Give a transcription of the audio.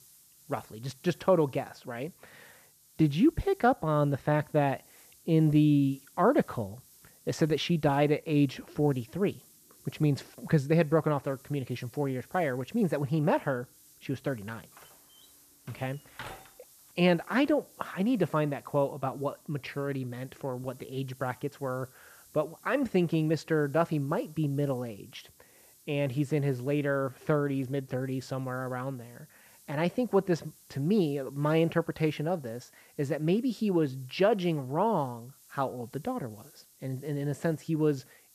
roughly." Just just total guess, right? Did you pick up on the fact that in the article, it said that she died at age 43, which means because they had broken off their communication four years prior, which means that when he met her, she was 39. Okay. And I don't, I need to find that quote about what maturity meant for what the age brackets were. But I'm thinking Mr. Duffy might be middle aged and he's in his later 30s, mid 30s, somewhere around there. And I think what this, to me, my interpretation of this is that maybe he was judging wrong how old the daughter was, and, and in a sense he was